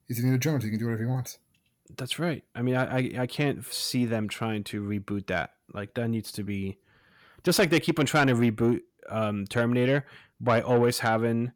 Indiana Jones. He can do whatever he wants that's right i mean I, I i can't see them trying to reboot that like that needs to be just like they keep on trying to reboot um terminator by always having